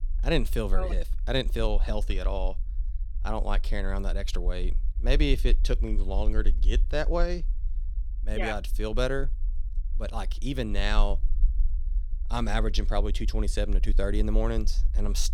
I didn't feel very if I didn't feel healthy at all. I don't like carrying around that extra weight. Maybe if it took me longer to get that way, maybe yeah. I'd feel better. But like even now i'm averaging probably 227 to 230 in the mornings and i'm